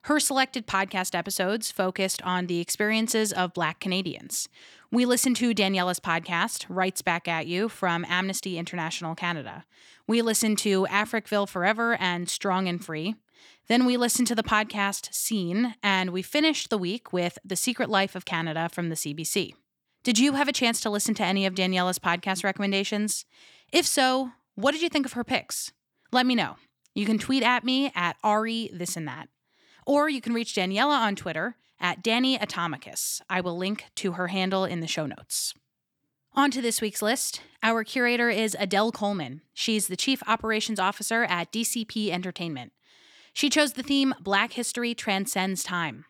Her selected podcast episodes focused on the experiences of Black Canadians. We listened to Daniela's podcast, Rights Back At You, from Amnesty International Canada. We listened to Africville Forever and Strong and Free. Then we listened to the podcast, Scene, and we finished the week with The Secret Life of Canada from the CBC. Did you have a chance to listen to any of Daniela's podcast recommendations? If so, what did you think of her picks? Let me know. You can tweet at me at Ari This and That, or you can reach Daniela on Twitter at Danny Atomicus. I will link to her handle in the show notes. On to this week's list. Our curator is Adele Coleman. She's the chief operations officer at DCP Entertainment. She chose the theme: Black History transcends time.